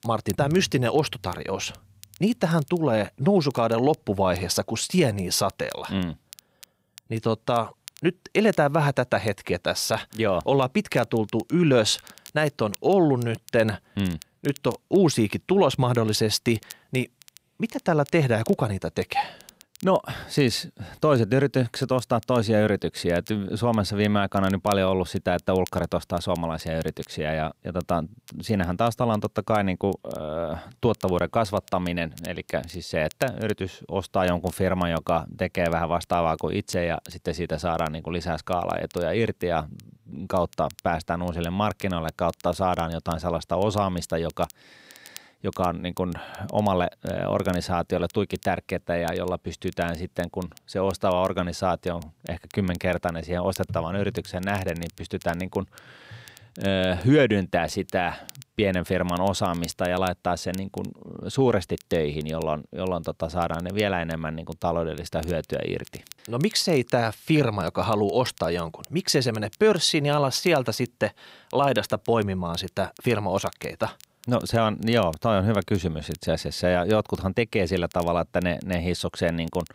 Martin, tämä mystinen ostotarjous? Niitähän tulee nousukauden loppuvaiheessa, kun sieni sateella. Mm. Niin tota, nyt eletään vähän tätä hetkeä tässä. Joo. Ollaan pitkään tultu ylös. Näitä on ollut nytten. Mm. Nyt on uusiikin tulos mahdollisesti. Niin mitä tällä tehdään ja kuka niitä tekee? No, siis toiset yritykset ostaa toisia yrityksiä. Et Suomessa viime aikana on paljon ollut sitä, että ulkkarit ostavat suomalaisia yrityksiä. Ja, ja tota, siinähän taas on totta kai niinku, ö, tuottavuuden kasvattaminen, eli siis se, että yritys ostaa jonkun firman, joka tekee vähän vastaavaa kuin itse, ja sitten siitä saadaan niinku lisää skaalaetuja irti, ja kautta päästään uusille markkinoille, kautta saadaan jotain sellaista osaamista, joka joka on niin omalle organisaatiolle tuikin tärkeää ja jolla pystytään sitten, kun se ostava organisaatio on ehkä kymmenkertainen siihen ostettavaan yrityksen nähden, niin pystytään niin hyödyntää sitä pienen firman osaamista ja laittaa sen niin suuresti töihin, jolloin, jolloin tota saadaan vielä enemmän niin taloudellista hyötyä irti. No miksei tämä firma, joka haluaa ostaa jonkun, miksei se mene pörssiin ja ala sieltä sitten laidasta poimimaan sitä osakkeita? No se on, joo, on hyvä kysymys itse asiassa. Ja jotkuthan tekee sillä tavalla, että ne, ne hissokseen niin